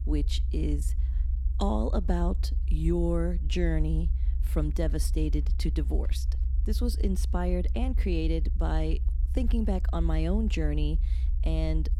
which is all about your journey from devastated to divorced. This was inspired and created by thinking back on my own journey and